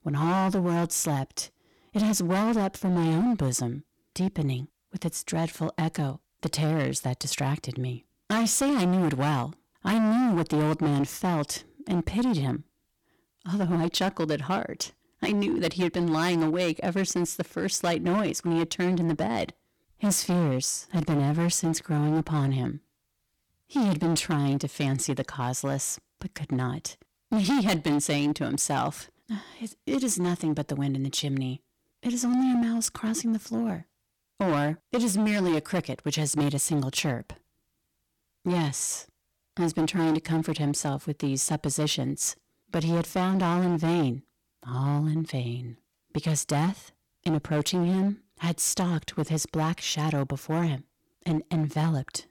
when all the world slept, it has welled up from my own bosom, deepening with its dreadful echo the terrors that distracted me. I say I knew it well. I knew what the old man felt and pitied him. Although I chuckled at heart, I knew that he had been lying awake ever since the first slight noise when he had turned in the bed. His fears had been ever since growing upon him. He had been trying to fancy the causeless, but could not. He had been saying to himself, it is nothing but the wind in the chimney, it is only a mouse crossing the floor, or it is merely a cricket which has made a single chirp. Yes, has been trying to comfort himself with these suppositions, but he had found all in vain, all in vain, because death, in approaching him, Had stalked with his black shadow before him and enveloped